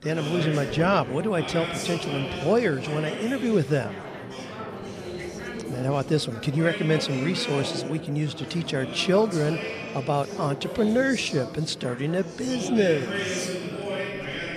Dan, I'm losing my job. What do I tell potential employers when I interview with them? And then, how about this one? Can you recommend some resources that we can use to teach our children about entrepreneurship and starting a business?